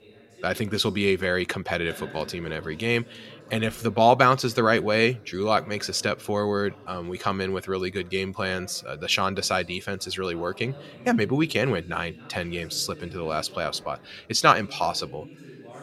I think this will be a very competitive football team in every game. And if the ball bounces the right way, Drew Lock makes a step forward, um, we come in with really good game plans, uh, the Sean Desai defense is really working. Yeah, maybe we can win nine, ten games slip into the last playoff spot. It's not impossible.